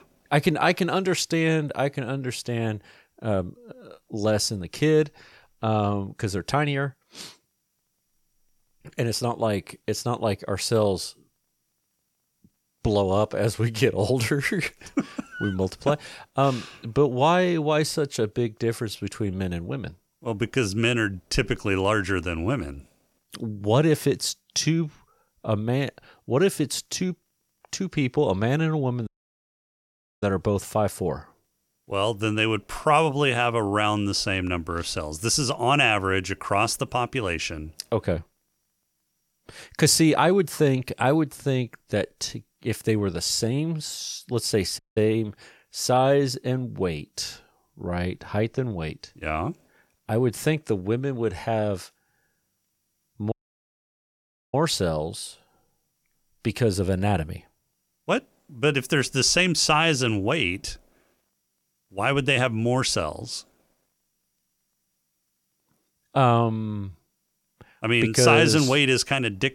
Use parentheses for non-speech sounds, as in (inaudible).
i can i can understand i can understand um, less in the kid um, cuz they're tinier and it's not like it's not like our cells blow up as we get older (laughs) we multiply (laughs) um, but why why such a big difference between men and women well because men are typically larger than women what if it's two a man what if it's two two people a man and a woman that are both 54? Well, then they would probably have around the same number of cells. This is on average across the population. Okay. Cuz see, I would think I would think that t- if they were the same let's say same size and weight, right? Height and weight. Yeah. I would think the women would have more cells because of anatomy. What? But if there's the same size and weight, why would they have more cells? Um, I mean, size and weight is kind of